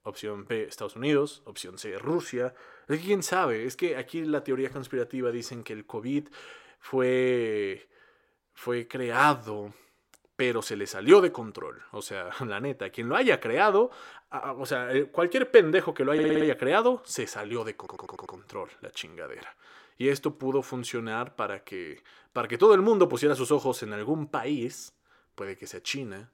opción B Estados Unidos, opción C Rusia quién sabe es que aquí la teoría conspirativa dicen que el covid fue, fue creado pero se le salió de control o sea la neta quien lo haya creado o sea cualquier pendejo que lo haya creado se salió de control la chingadera y esto pudo funcionar para que para que todo el mundo pusiera sus ojos en algún país puede que sea china